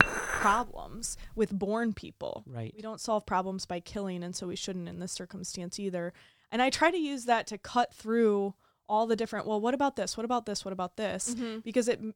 problems with born people. Right. We don't solve problems by killing and so we shouldn't in this circumstance either. And I try to use that to cut through all the different well what about this? What about this? What about this? Mm-hmm. Because it